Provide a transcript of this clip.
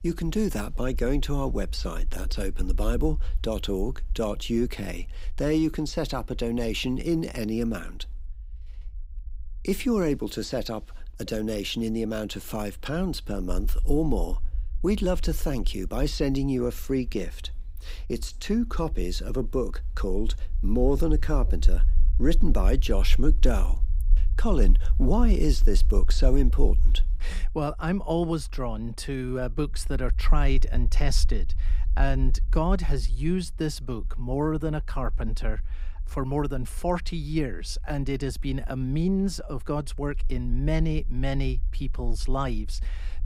you can do that by going to our website, that's openthebible.org.uk. There you can set up a donation in any amount. If you are able to set up a donation in the amount of £5 per month or more, We'd love to thank you by sending you a free gift. It's two copies of a book called More Than a Carpenter, written by Josh McDowell. Colin, why is this book so important? Well, I'm always drawn to uh, books that are tried and tested. And God has used this book More Than a Carpenter. For more than 40 years, and it has been a means of God's work in many, many people's lives.